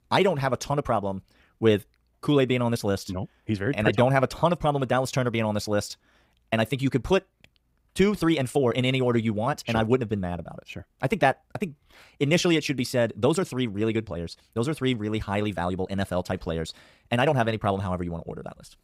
I don't have a ton of problem with Kool Aid being on this list. No. He's very, very and I don't have a ton of problem with Dallas Turner being on this list. And I think you could put Two, three, and four in any order you want, and I wouldn't have been mad about it. Sure. I think that, I think initially it should be said those are three really good players. Those are three really highly valuable NFL type players, and I don't have any problem however you want to order that list.